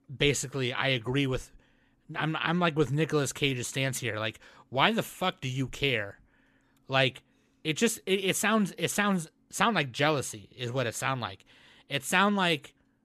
basically I agree with. I'm, I'm, like, with Nicolas Cage's stance here. Like, why the fuck do you care? Like,. It just, it, it sounds, it sounds, sound like jealousy is what it sound like. It sounded like